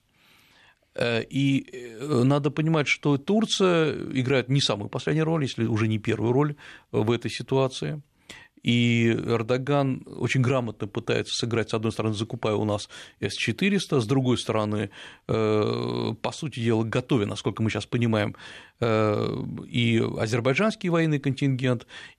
И надо понимать, что Турция играет не самую последнюю роль, если уже не первую роль в этой ситуации, и Эрдоган очень грамотно пытается сыграть, с одной стороны, закупая у нас С-400, с другой стороны, по сути дела, готовя, насколько мы сейчас понимаем, и азербайджанский военный контингент,